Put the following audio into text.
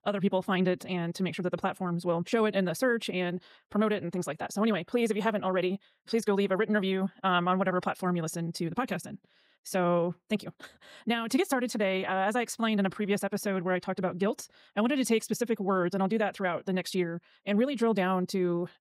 other people find it and to make sure that the platforms will show it in the search and Promote it and things like that. So, anyway, please, if you haven't already, please go leave a written review um, on whatever platform you listen to the podcast in. So, thank you. Now, to get started today, uh, as I explained in a previous episode where I talked about guilt, I wanted to take specific words, and I'll do that throughout the next year, and really drill down to